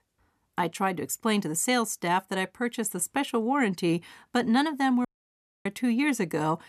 I tried to explain to the sales staff that I purchased the special warranty, but none of them were there two years ago